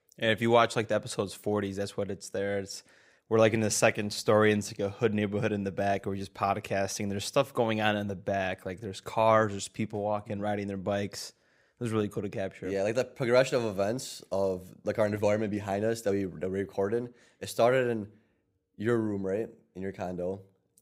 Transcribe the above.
and if you watch like the episodes 40s, that's what it's there. It's we're like in the second story, and it's like a hood neighborhood in the back. Where we're just podcasting. There's stuff going on in the back, like there's cars, there's people walking, riding their bikes. It was really cool to capture. Yeah, like the progression of events of like our environment behind us that we that we recording. It started in your room, right, in your condo, and,